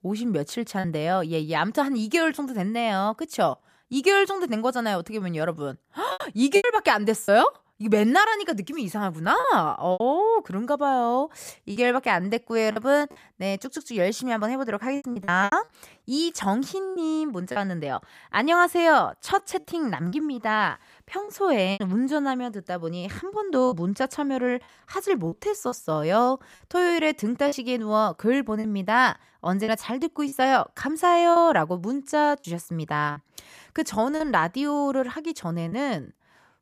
(50) 며칠 차인데요 예예 예, 아무튼 한 (2개월) 정도 됐네요 그쵸 (2개월) 정도 된 거잖아요 어떻게 보면 여러분 허! (2개월밖에) 안 됐어요? 이 맨날하니까 느낌이 이상하구나. 오, 그런가봐요. 이 개월밖에 안 됐고요, 여러분. 네, 쭉쭉쭉 열심히 한번 해보도록 하겠습니다. 이 정희님 문자왔는데요. 안녕하세요. 첫 채팅 남깁니다. 평소엔 운전하며 듣다 보니 한 번도 문자 참여를 하질 못했었어요. 토요일에 등따시게 누워 글 보냅니다. 언제나 잘 듣고 있어요. 감사해요.라고 문자 주셨습니다. 그 저는 라디오를 하기 전에는